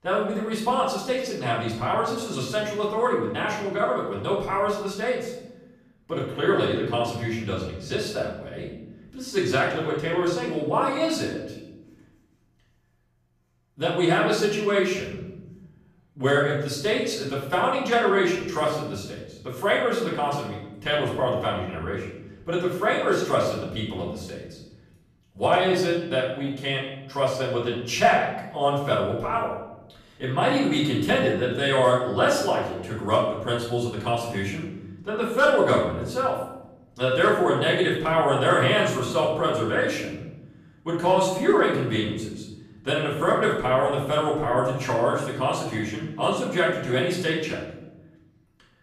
That would be the response. The states didn't have these powers. This is a central authority with national government with no powers of the states. But if clearly the Constitution doesn't exist that way, but this is exactly what Taylor is saying. Well, why is it? That we have a situation where, if the states, if the founding generation trusted the states, the framers of the Constitution, I mean, Taylor's part of the founding generation, but if the framers trusted the people of the states, why is it that we can't trust them with a check on federal power? It might even be contended that they are less likely to corrupt the principles of the Constitution than the federal government itself. And that therefore, a negative power in their hands for self-preservation would cause fewer inconveniences. Than an affirmative power in the federal power to charge the Constitution, unsubjected to any state check.